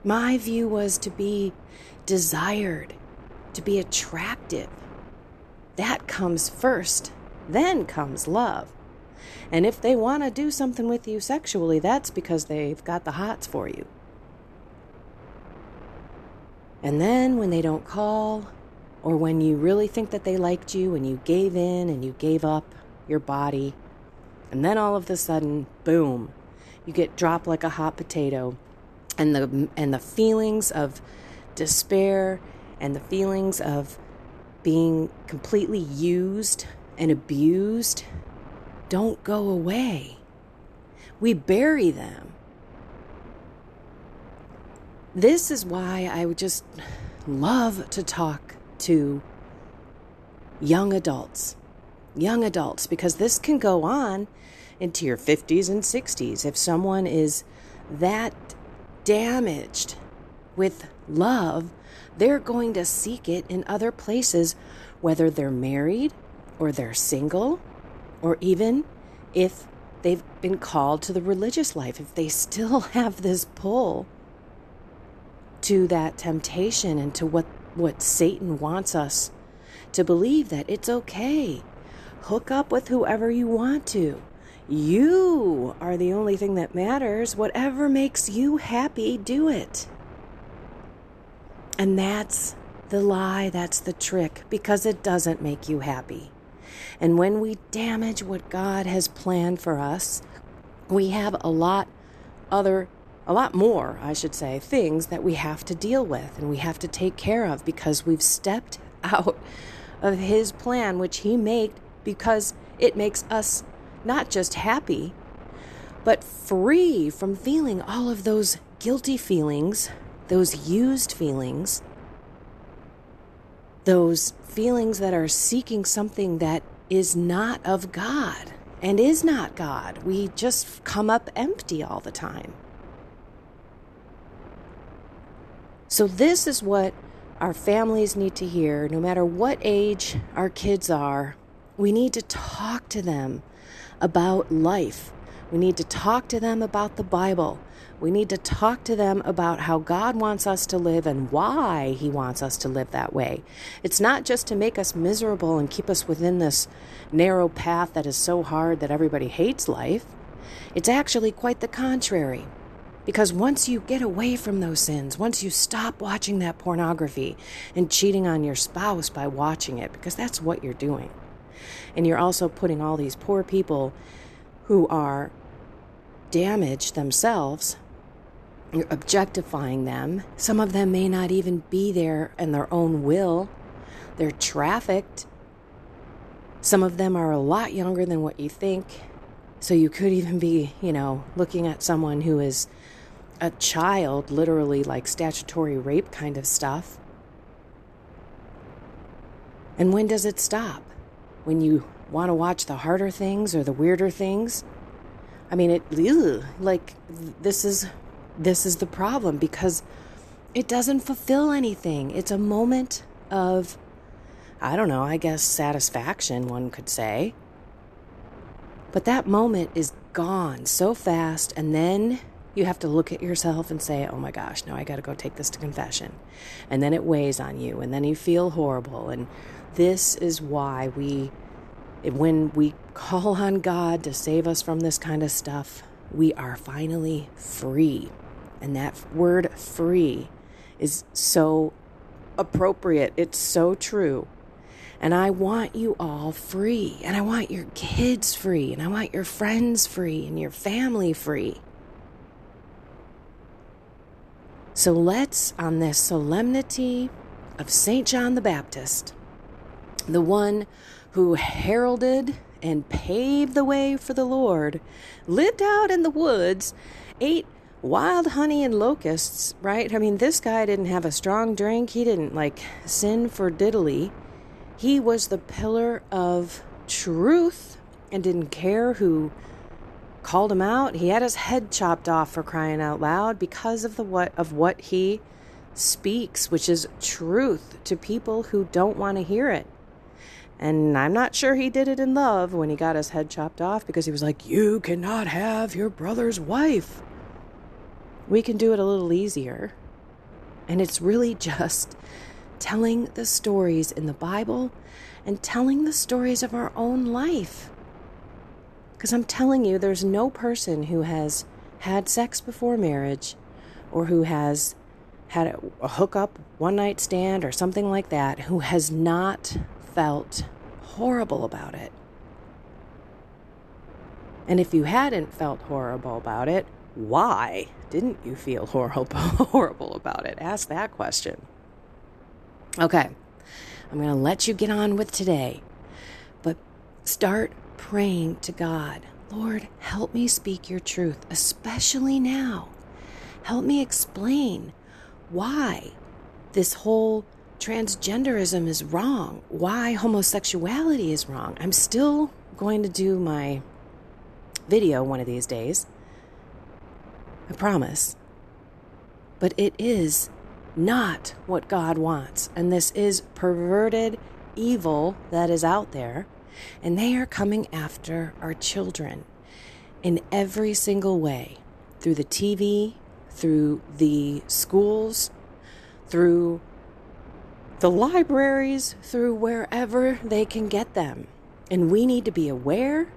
My view was to be desired to be attractive that comes first then comes love and if they want to do something with you sexually that's because they've got the hots for you and then when they don't call or when you really think that they liked you and you gave in and you gave up your body and then all of a sudden boom you get dropped like a hot potato and the and the feelings of despair and the feelings of being completely used and abused don't go away. We bury them. This is why I would just love to talk to young adults, young adults, because this can go on into your 50s and 60s if someone is that damaged. With love, they're going to seek it in other places, whether they're married or they're single, or even if they've been called to the religious life, if they still have this pull to that temptation and to what, what Satan wants us to believe that it's okay. Hook up with whoever you want to. You are the only thing that matters. Whatever makes you happy, do it and that's the lie that's the trick because it doesn't make you happy. And when we damage what God has planned for us, we have a lot other a lot more, I should say, things that we have to deal with and we have to take care of because we've stepped out of his plan which he made because it makes us not just happy, but free from feeling all of those guilty feelings. Those used feelings, those feelings that are seeking something that is not of God and is not God. We just come up empty all the time. So, this is what our families need to hear. No matter what age our kids are, we need to talk to them about life. We need to talk to them about the Bible. We need to talk to them about how God wants us to live and why He wants us to live that way. It's not just to make us miserable and keep us within this narrow path that is so hard that everybody hates life. It's actually quite the contrary. Because once you get away from those sins, once you stop watching that pornography and cheating on your spouse by watching it, because that's what you're doing, and you're also putting all these poor people who are. Damage themselves, you're objectifying them. Some of them may not even be there in their own will. They're trafficked. Some of them are a lot younger than what you think. So you could even be, you know, looking at someone who is a child, literally like statutory rape kind of stuff. And when does it stop? When you want to watch the harder things or the weirder things? I mean it, like this is this is the problem because it doesn't fulfill anything. It's a moment of I don't know, I guess satisfaction one could say. But that moment is gone so fast and then you have to look at yourself and say, "Oh my gosh, now I got to go take this to confession." And then it weighs on you and then you feel horrible and this is why we when we call on God to save us from this kind of stuff, we are finally free. And that f- word free is so appropriate. It's so true. And I want you all free. And I want your kids free. And I want your friends free and your family free. So let's, on this solemnity of St. John the Baptist, the one who heralded and paved the way for the Lord, lived out in the woods, ate wild honey and locusts, right? I mean, this guy didn't have a strong drink, he didn't like sin for diddly. He was the pillar of truth and didn't care who called him out. He had his head chopped off for crying out loud because of the of what he speaks, which is truth to people who don't want to hear it. And I'm not sure he did it in love when he got his head chopped off because he was like, You cannot have your brother's wife. We can do it a little easier. And it's really just telling the stories in the Bible and telling the stories of our own life. Because I'm telling you, there's no person who has had sex before marriage or who has had a hookup, one night stand, or something like that who has not. Felt horrible about it? And if you hadn't felt horrible about it, why didn't you feel horrible about it? Ask that question. Okay, I'm going to let you get on with today, but start praying to God. Lord, help me speak your truth, especially now. Help me explain why this whole transgenderism is wrong why homosexuality is wrong i'm still going to do my video one of these days i promise but it is not what god wants and this is perverted evil that is out there and they are coming after our children in every single way through the tv through the schools through the libraries through wherever they can get them and we need to be aware